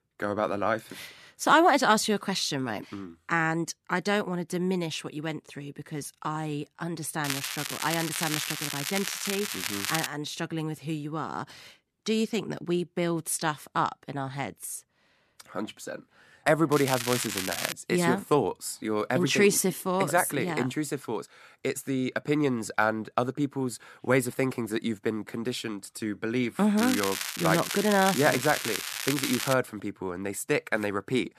Go about their life. So, I wanted to ask you a question, right? Mm. And I don't want to diminish what you went through because I understand your struggle. I understand the struggle of identity mm-hmm. and, and struggling with who you are. Do you think that we build stuff up in our heads? 100%. Everybody has voices in their heads. It's yeah. your thoughts, your everything. intrusive thoughts. Exactly, yeah. intrusive thoughts. It's the opinions and other people's ways of thinking that you've been conditioned to believe who you are. You're like, not good enough. Yeah, and- exactly. Things that you've heard from people and they stick and they repeat.